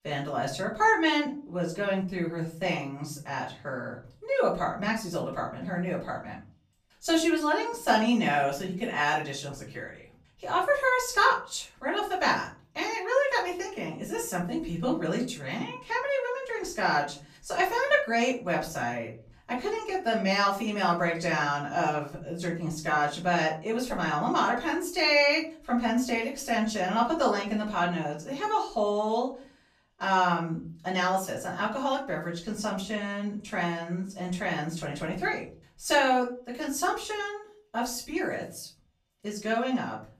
vandalized her apartment, was going through her things at her new apartment, Maxie's old apartment, her new apartment. So she was letting Sonny know so he could add additional security. He offered her a scotch right off the bat. And it really got me thinking is this something people really drink? How many women drink scotch? So I found a great website. I couldn't get the male female breakdown of drinking scotch, but it was from my alma mater, Penn State, from Penn State Extension. And I'll put the link in the pod notes. They have a whole um, analysis on alcoholic beverage consumption trends and trends 2023. So the consumption of spirits is going up